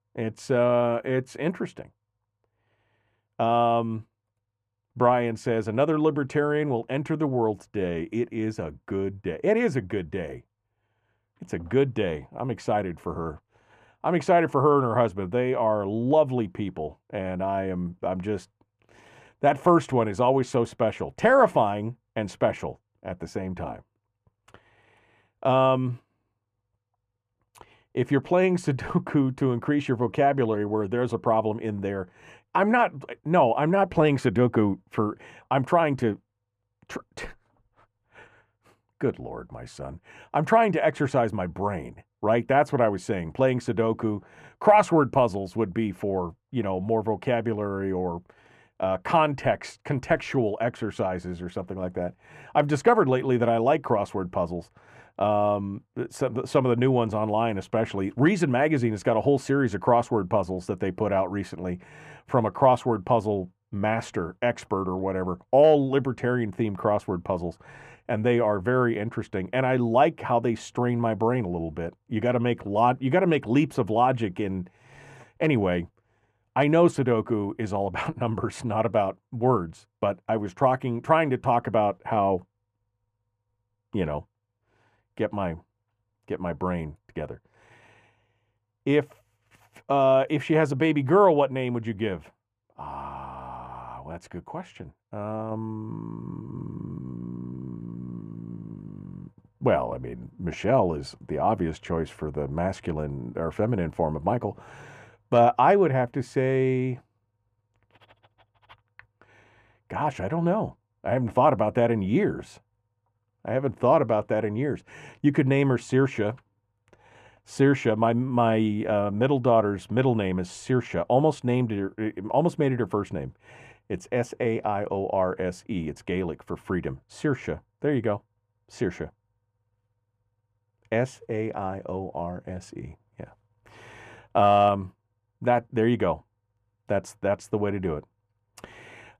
it's uh it's interesting um, Brian says another libertarian will enter the world today it is a good day it is a good day it's a good day. I'm excited for her. I'm excited for her and her husband. They are lovely people and I am I'm just that first one is always so special. Terrifying and special at the same time. Um if you're playing Sudoku to increase your vocabulary where there's a problem in there. I'm not no, I'm not playing Sudoku for I'm trying to tr- t- Good Lord, my son! I'm trying to exercise my brain, right? That's what I was saying. Playing Sudoku, crossword puzzles would be for you know more vocabulary or uh, context, contextual exercises or something like that. I've discovered lately that I like crossword puzzles. Um, some, some of the new ones online, especially Reason Magazine, has got a whole series of crossword puzzles that they put out recently. From a crossword puzzle. Master, expert, or whatever—all libertarian-themed crossword puzzles—and they are very interesting. And I like how they strain my brain a little bit. You got to make lot, you got to make leaps of logic. In anyway, I know Sudoku is all about numbers, not about words. But I was talking, trying to talk about how, you know, get my get my brain together. If uh, if she has a baby girl, what name would you give? Well, that's a good question. Um, well, I mean, Michelle is the obvious choice for the masculine or feminine form of Michael, but I would have to say, gosh, I don't know. I haven't thought about that in years. I haven't thought about that in years. You could name her Searsha sirsha, my my uh, middle daughter's middle name is sirsha. almost named it almost made it her first name it's S A I O R S E it's Gaelic for freedom sirsha, there you go sirsha. S A I O R S E yeah um, that there you go that's that's the way to do it